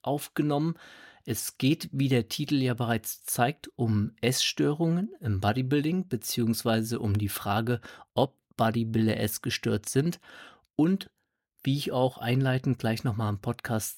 aufgenommen. Es geht, wie der Titel ja bereits zeigt, um Essstörungen im Bodybuilding bzw. um die Frage, ob Bodybuilder gestört sind und wie ich auch einleitend gleich nochmal im Podcast